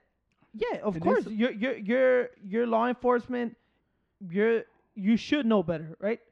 yeah, of it course, you're, you're, you're, you're law enforcement, you're, you should know better, right?